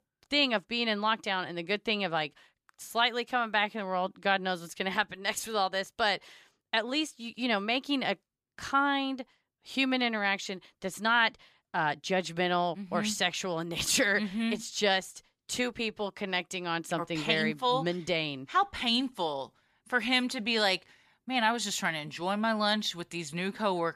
thing of being in lockdown and the good thing of like Slightly coming back in the world, God knows what's going to happen next with all this, but at least you, you know making a kind human interaction that's not uh, judgmental mm-hmm. or sexual in nature. Mm-hmm. It's just two people connecting on something very mundane. How painful for him to be like, man, I was just trying to enjoy my lunch with these new